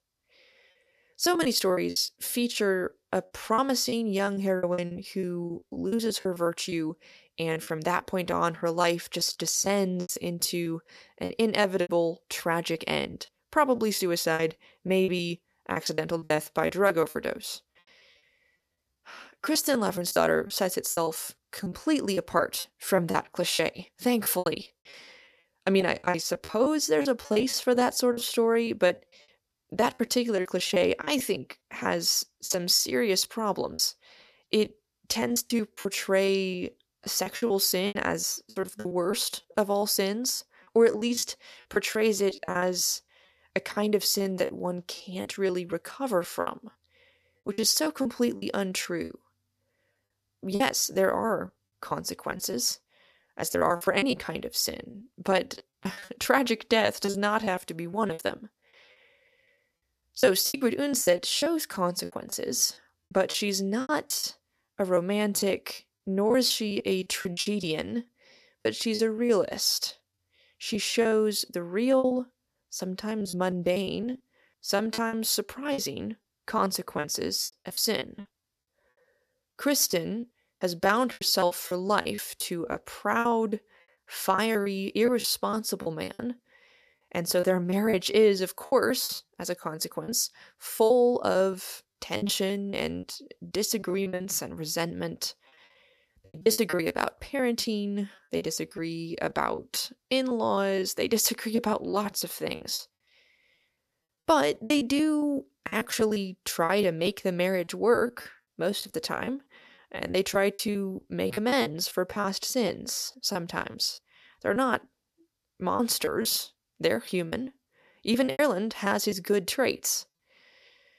So many stories feature a promising young heroine who loses her virtue, and from that point on, her life just descends into an inevitable, tragic end. Probably suicide, maybe accidental death by drug overdose. Kristen Laffern's daughter cites itself... Completely apart from that cliche, thankfully. I mean, I, I suppose there's a place for that sort of story, but that particular cliche, I think, has some serious problems. It tends to portray a sexual sin as sort of the worst of all sins, or at least portrays it as a kind of sin that one can't really recover from, which is so completely untrue. Yes, there are consequences, as there are for any kind of sin, but tragic death does not have to be one of them. So, Sigrid Unset shows consequences, but she's not a romantic, nor is she a tragedian, but she's a realist. She shows the real, sometimes mundane, sometimes surprising consequences of sin. Kristen has bound herself for life to a proud, fiery, irresponsible man, and so their marriage is, of course, as a consequence, full of tension and disagreements and resentment. They disagree about parenting, they disagree about in laws, they disagree about lots of things. But they do actually try to make the marriage work most of the time. And they try to make amends for past sins sometimes. They're not monsters, they're human. Even Erland has his good traits.